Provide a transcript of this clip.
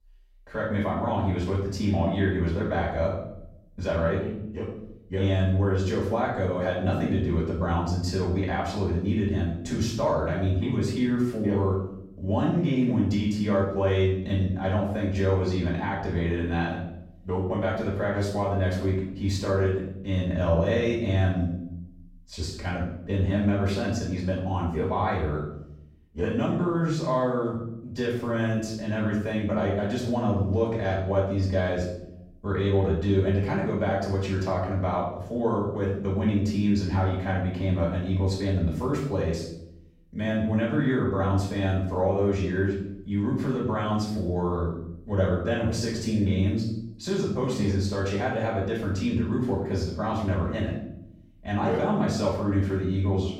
correct me if i'm wrong he was with the team all year he was their backup is that right mm-hmm. yep. yep and whereas joe flacco had nothing to do with the browns until we absolutely needed him to start i mean he mm-hmm. was here for yep. one game when dtr played and i don't think joe was even activated in that nope. went back to the practice squad the next week he started in la and it's just kind of been him ever since and he's been on yep. fire yep. the numbers are Different and everything, but I, I just want to look at what these guys were able to do. And to kind of go back to what you were talking about before with the winning teams and how you kind of became a, an Eagles fan in the first place, man, whenever you're a Browns fan for all those years, you root for the Browns for whatever, then it was 16 games. As soon as the postseason mm-hmm. starts, you had to have a different team to root for because the Browns were never in it. And yeah. I found myself rooting for the Eagles